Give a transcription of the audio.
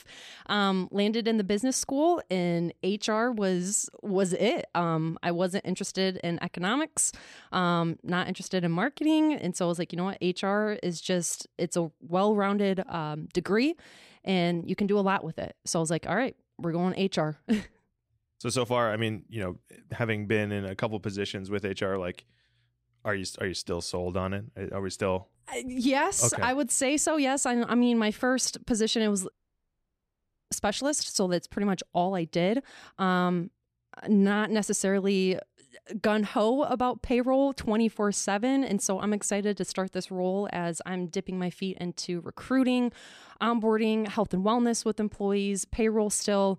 Um, landed in the business school, and HR was was it. Um, I wasn't interested in economics, um, not interested in marketing, and so I was like, you know what? HR is just it's a well-rounded um, degree, and you can do a lot with it. So I was like, all right, we're going HR. so so far i mean you know having been in a couple positions with hr like are you are you still sold on it are we still yes okay. i would say so yes I, I mean my first position it was specialist so that's pretty much all i did um not necessarily gun ho about payroll twenty four seven. And so I'm excited to start this role as I'm dipping my feet into recruiting, onboarding, health and wellness with employees, payroll still.